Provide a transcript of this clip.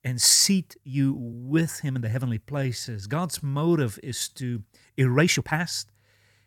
and seat you with him in the heavenly places. God's motive is to erase your past